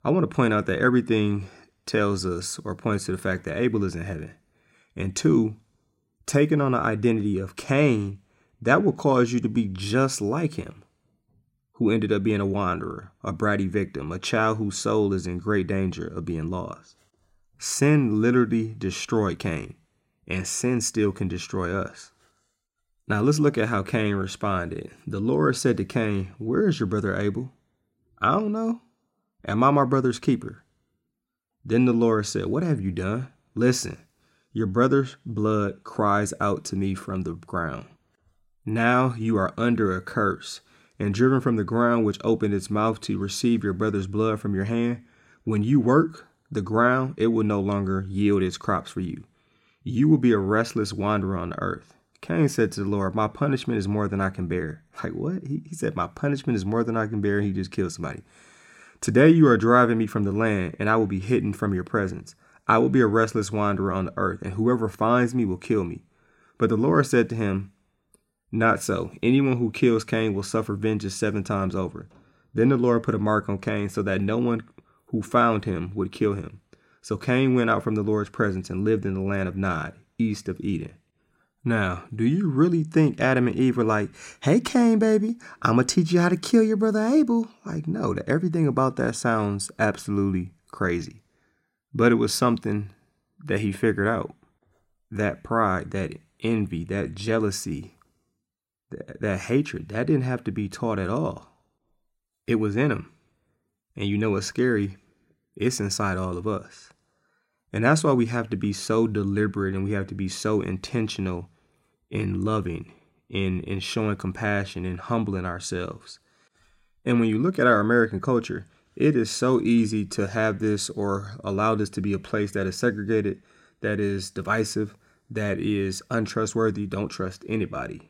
I want to point out that everything tells us or points to the fact that Abel is in heaven. And two, taking on the identity of Cain, that will cause you to be just like him, who ended up being a wanderer, a bratty victim, a child whose soul is in great danger of being lost. Sin literally destroyed Cain, and sin still can destroy us. Now let's look at how Cain responded. The Lord said to Cain, Where is your brother Abel? I don't know. Am I my brother's keeper? Then the Lord said, What have you done? Listen, your brother's blood cries out to me from the ground. Now you are under a curse, and driven from the ground which opened its mouth to receive your brother's blood from your hand. When you work the ground, it will no longer yield its crops for you. You will be a restless wanderer on earth. Cain said to the Lord, My punishment is more than I can bear. Like, what? He, he said, My punishment is more than I can bear, and he just killed somebody. Today, you are driving me from the land, and I will be hidden from your presence. I will be a restless wanderer on the earth, and whoever finds me will kill me. But the Lord said to him, Not so. Anyone who kills Cain will suffer vengeance seven times over. Then the Lord put a mark on Cain so that no one who found him would kill him. So Cain went out from the Lord's presence and lived in the land of Nod, east of Eden. Now, do you really think Adam and Eve were like, "Hey Cain, baby, I'm going to teach you how to kill your brother Abel?" Like, no, everything about that sounds absolutely crazy. But it was something that he figured out. That pride, that envy, that jealousy, that that hatred, that didn't have to be taught at all. It was in him. And you know what's scary? It's inside all of us. And that's why we have to be so deliberate and we have to be so intentional in loving, in, in showing compassion, and humbling ourselves. And when you look at our American culture, it is so easy to have this or allow this to be a place that is segregated, that is divisive, that is untrustworthy, don't trust anybody.